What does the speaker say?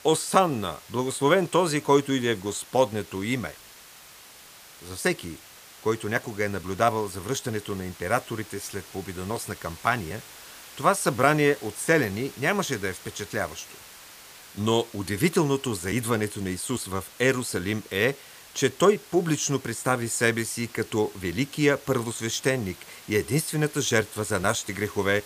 «Осанна, благословен този, който иде в Господнето име!» За всеки, който някога е наблюдавал за връщането на императорите след победоносна кампания, това събрание от селени нямаше да е впечатляващо. Но удивителното за идването на Исус в Ерусалим е, че Той публично представи себе си като великия първосвещеник и единствената жертва за нашите грехове,